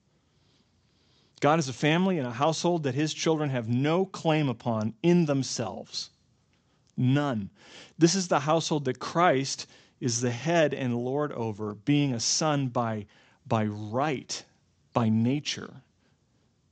God is a family and a household that his children have no claim upon in themselves. None. This is the household that Christ is the head and Lord over, being a son by, by right, by nature,